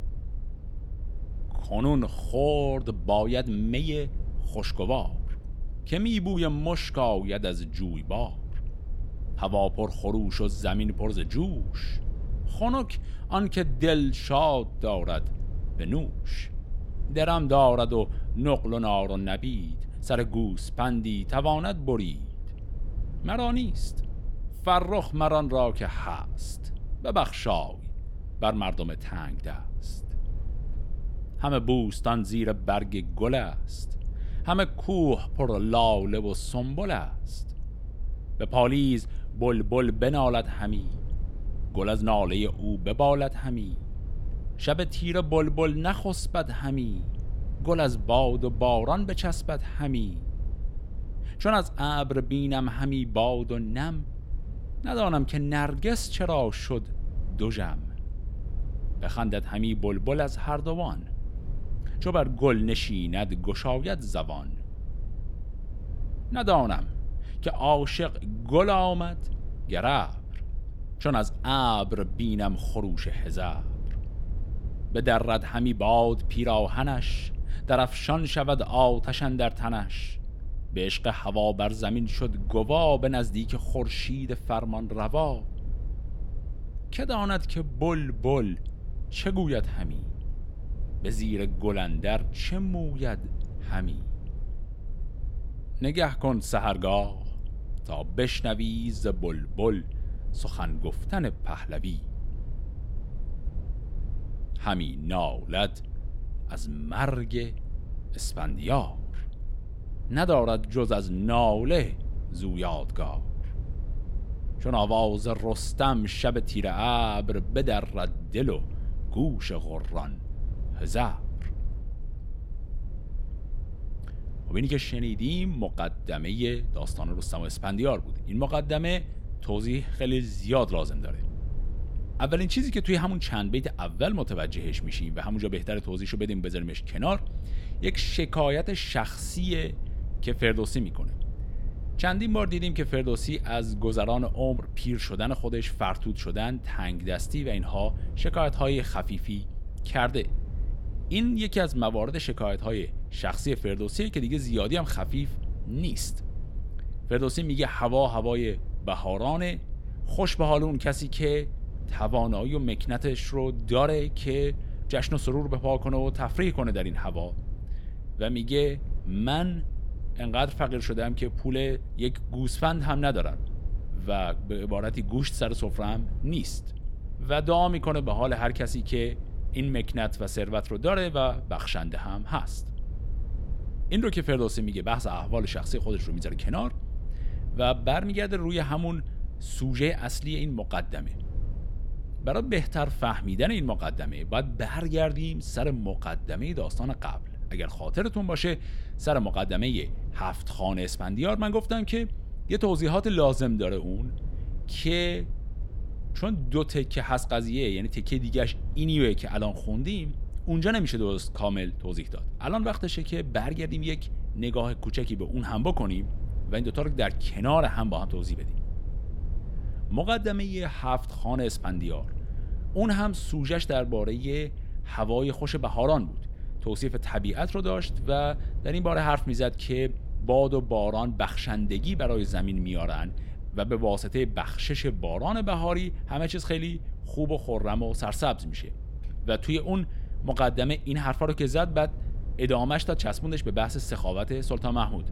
کنون خورد باید می خوشگوار که می بوی آید از جوی بار هوا پر خروش و زمین پرز جوش خنک آنکه دل شاد دارد به نوش درم دارد و نقل و نار و نبید سر گوس پندی تواند برید مرا نیست فرخ مران را که هست ببخشای بر مردم تنگ دست همه بوستان زیر برگ گل است همه کوه پر لاله و سنبل است به پالیز بلبل بنالد همی گل از ناله او ببالد همی شب تیر بلبل نخسبد همی گل از باد و باران بچسبد همی چون از ابر بینم همی باد و نم ندانم که نرگس چرا شد دو بخندد همی بلبل از هر دوان چو بر گل نشیند گشاید زبان ندانم که عاشق گل آمد گرابر چون از ابر بینم خروش هزار به درد در همی باد پیراهنش در افشان شود آتشن در تنش به عشق هوا بر زمین شد گوا به نزدیک خورشید فرمان روا که داند که بل بل چه گوید همی به زیر گلندر چه موید همی نگه کن سهرگاه تا بشنوی ز بل بل سخن گفتن پهلوی همی نالد از مرگ اسپندیار ندارد جز از ناله زویادگار چون آواز رستم شب تیر ابر بدرد دل و گوش غران هزبر خب اینی که شنیدیم مقدمه داستان رستم و اسپندیار بود این مقدمه توضیح خیلی زیاد لازم داره اولین چیزی که توی همون چند بیت اول متوجهش میشیم و همونجا بهتر توضیحشو رو بدیم بذاریمش کنار یک شکایت شخصی که فردوسی میکنه چندین بار دیدیم که فردوسی از گذران عمر پیر شدن خودش فرتود شدن تنگ دستی و اینها شکایت های خفیفی کرده این یکی از موارد شکایت های شخصی فردوسیه که دیگه زیادی هم خفیف نیست فردوسی میگه هوا هوای بهارانه خوش به حال اون کسی که توانایی و مکنتش رو داره که جشن و سرور به پا کنه و تفریح کنه در این هوا و میگه من انقدر فقیر شدم که پول یک گوسفند هم ندارم و به عبارتی گوشت سر هم نیست و دعا میکنه به حال هر کسی که این مکنت و ثروت رو داره و بخشنده هم هست این رو که فردوسه میگه بحث احوال شخصی خودش رو میذاره کنار و برمیگرده روی همون سوژه اصلی این مقدمه برای بهتر فهمیدن این مقدمه باید برگردیم سر مقدمه داستان قبل اگر خاطرتون باشه سر مقدمه هفت خانه اسپندیار من گفتم که یه توضیحات لازم داره اون که چون دو تکه هست قضیه یعنی تکه دیگهش اینیوه که الان خوندیم اونجا نمیشه درست کامل توضیح داد الان وقتشه که برگردیم یک نگاه کوچکی به اون هم بکنیم و این دوتا رو در کنار هم با هم توضیح بدیم مقدمه هفت خان اسپندیار اون هم سوژش درباره هوای خوش بهاران بود توصیف طبیعت رو داشت و در این باره حرف میزد که باد و باران بخشندگی برای زمین میارن و به واسطه بخشش باران بهاری همه چیز خیلی خوب و خرم و سرسبز میشه و توی اون مقدمه این حرفا رو که زد بعد ادامهش تا چسبوندش به بحث سخاوت سلطان محمود